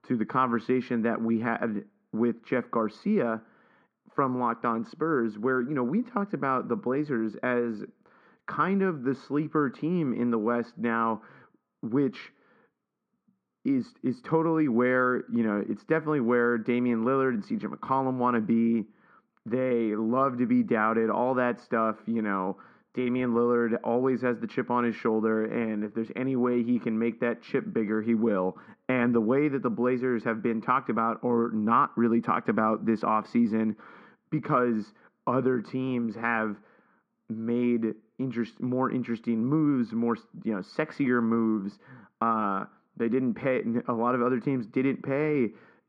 to the conversation that we had with Jeff Garcia from locked on spurs where you know we talked about the blazers as kind of the sleeper team in the west now which is is totally where you know it's definitely where Damian Lillard and CJ McCollum want to be they love to be doubted all that stuff you know Damian Lillard always has the chip on his shoulder and if there's any way he can make that chip bigger, he will. And the way that the Blazers have been talked about or not really talked about this offseason because other teams have made interest, more interesting moves, more you know, sexier moves. Uh, they didn't pay a lot of other teams didn't pay,